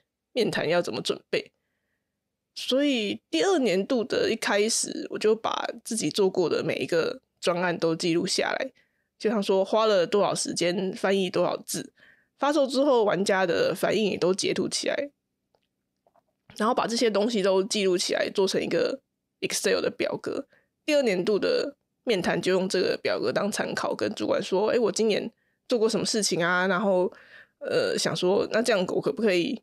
面谈要怎么准备。所以第二年度的一开始，我就把自己做过的每一个专案都记录下来，就像说花了多少时间，翻译多少字，发售之后玩家的反应也都截图起来，然后把这些东西都记录起来，做成一个 Excel 的表格。第二年度的。面谈就用这个表格当参考，跟主管说：“哎、欸，我今年做过什么事情啊？”然后，呃，想说那这样我可不可以